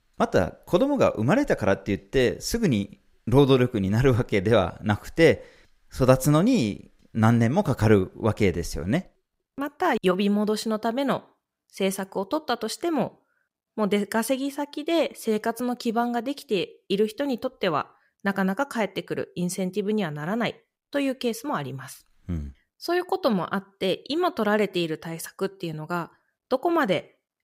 また、子供が産まれたからって言ってすぐに労働力になるわけではなくて、育つのに何年もかかるわけですよね。また、呼び戻しのための政策を取ったとしても、もう出稼ぎ先で生活の基盤ができている人にとっては、なかなか返ってくるインセンティブにはならない。というケースもありますそういうこともあって今取られている対策っていうのがどこまで